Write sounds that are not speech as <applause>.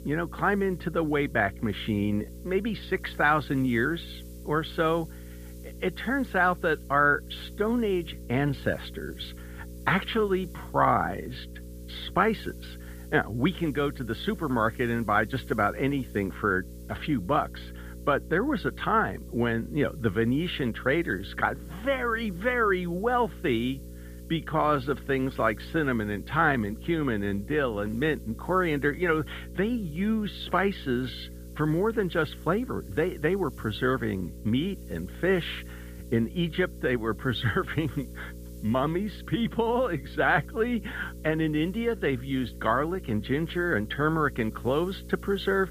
you know, climb into the wayback machine, maybe 6,000 years or so, it turns out that our stone age ancestors, actually prized spices. Now we can go to the supermarket and buy just about anything for a few bucks, but there was a time when, you know, the Venetian traders got very very wealthy because of things like cinnamon and thyme and cumin and dill and mint and coriander. You know, they used spices for more than just flavor. They they were preserving meat and fish. In Egypt they were preserving <laughs> Mummies people, exactly. And in India, they've used garlic and ginger and turmeric and cloves to